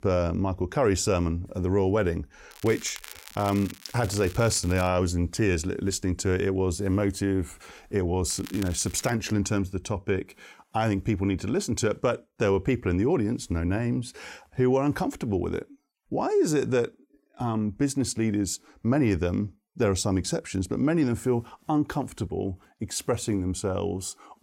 Michael Curry's sermon at the Royal Wedding, which um, I had to say personally, I was in tears listening to it. It was emotive, it was you know, substantial in terms of the topic. I think people need to listen to it, but there were people in the audience, no names, who were uncomfortable with it. Why is it that? Um, business leaders, many of them, there are some exceptions, but many of them feel uncomfortable expressing themselves